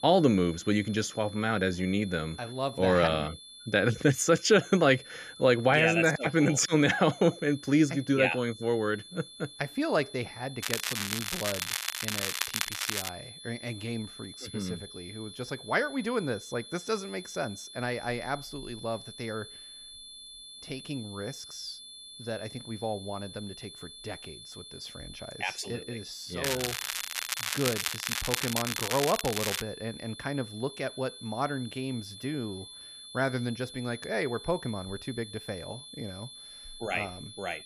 all the moves but you can just swap them out as you need them i love that, or, uh, that that's such a like like why hasn't yeah, that happened so cool. until now and please do I, yeah. that going forward i feel like they had to get some new blood in a tpci or, and game freak specifically mm-hmm. who was just like why aren't we doing this like this doesn't make sense and i i absolutely love that they are taking risks that i think we've all wanted them to take for decades with this franchise absolutely. It, it is so yeah. Good to see Pokemon grow up a little bit and, and kind of look at what modern games do rather than just being like, hey, we're Pokemon, we're too big to fail, you know? Right, um, right.